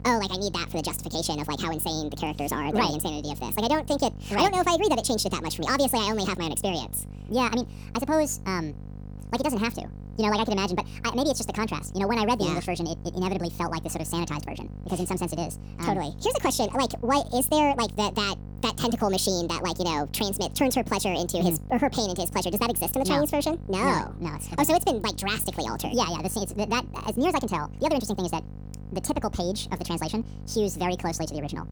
oh like I need that for the justification of like how insane the characters are the, right. the insanity of this like I don't think it right. I don't know if I agree that it changed it that much for me obviously I only have my own experience Yeah I mean I suppose um like it doesn't have to you know, like I could imagine, but I maybe it's just the contrast. You know, when I read the yeah. English version, it it inevitably felt like this sort of sanitized version because in some sense it is. Um, totally. Here's a question. Like, what is there like the, that that that tentacle machine that like you know transmit turns her pleasure into mm-hmm. his or her pain into his pleasure. Does that exist in the Chinese no. version? No, no, no it's, it's oh, funny. so it's been like drastically altered. Yeah, yeah, the scene. It's the, that as near as I can tell. The other interesting thing is that the typical page of the translation hews very closely to the original.